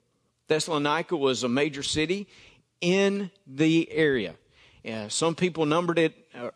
Thessalonica was a major city. In the area. Yeah, some people numbered it